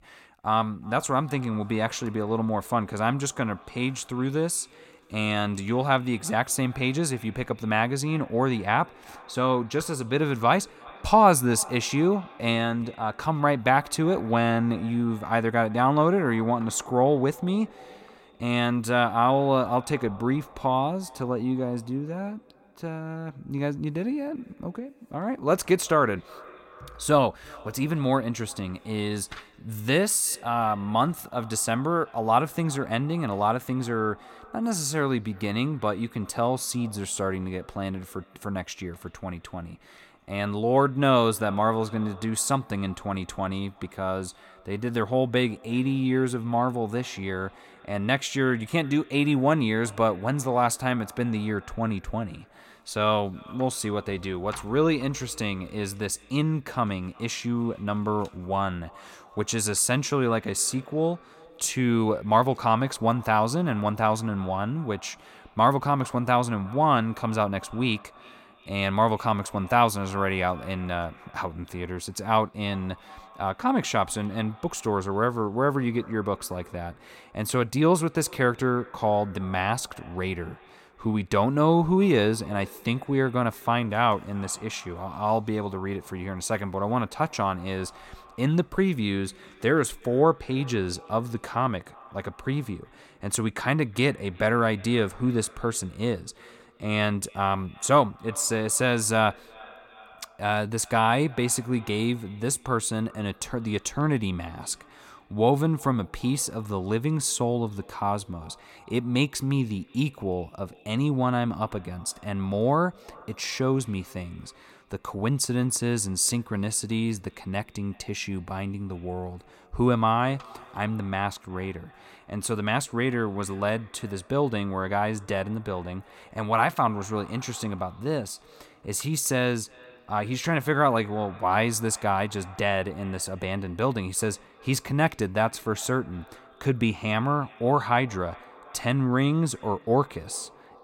Um, that's what I'm thinking will be actually be a little more fun because I'm just going to page through this and you'll have the exact same pages if you pick up the magazine or the app. So just as a bit of advice, Pause this issue and uh, come right back to it when you've either got it downloaded or you're wanting to scroll with me. And uh, I'll uh, I'll take a brief pause to let you guys do that. Uh, you guys, you did it yet? Okay. All right. Let's get started. So what's even more interesting is this uh, month of December. A lot of things are ending, and a lot of things are not necessarily beginning. But you can tell seeds are starting to get planted for, for next year for 2020 and lord knows that marvel's going to do something in 2020 because they did their whole big 80 years of marvel this year and next year you can't do 81 years but when's the last time it's been the year 2020 so we'll see what they do what's really interesting is this incoming issue number 1 which is essentially like a sequel to marvel comics 1000 and 1001 which marvel comics 1001 comes out next week and Marvel Comics 1000 is already out in uh, out in theaters. It's out in uh, comic shops and, and bookstores or wherever wherever you get your books like that. And so it deals with this character called the Masked Raider, who we don't know who he is, and I think we are going to find out in this issue. I'll, I'll be able to read it for you here in a second. But what I want to touch on is in the previews there is four pages of the comic like a preview, and so we kind of get a better idea of who this person is and um, so it's, it says uh, uh, this guy basically gave this person an etern- the eternity mask Woven from a piece of the living soul of the cosmos. It makes me the equal of anyone I'm up against. And more, it shows me things the coincidences and synchronicities, the connecting tissue binding the world. Who am I? I'm the masked raider. And so the masked raider was led to this building where a guy is dead in the building. And what I found was really interesting about this is he says, uh, he's trying to figure out, like, well, why is this guy just dead in this abandoned building? He says he's connected, that's for certain. Could be Hammer or Hydra, 10 Rings or Orcus,